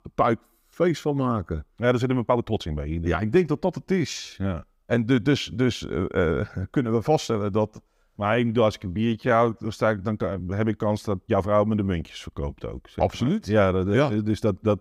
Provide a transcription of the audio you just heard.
puik feest van maken. Ja, daar zit een bepaalde trots in bij je. Ja, ik denk dat dat het is. Ja. En dus, dus, dus uh, kunnen we vaststellen dat, maar ik bedoel, als ik een biertje houd, dan heb ik kans dat jouw vrouw me de muntjes verkoopt ook. Absoluut. Maar. Ja, dus, ja. dus dat,